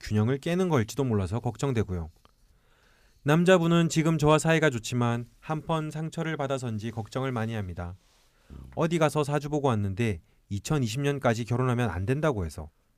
깨는 걸지도 몰라서 걱정되고요. 남자분은 지금 저와 사이가 좋지만 한번 상처를 받아선지 걱정을 많이 합니다. 어디 가서 사주 보고 왔는데 2020년까지 결혼하면 안 된다고 해서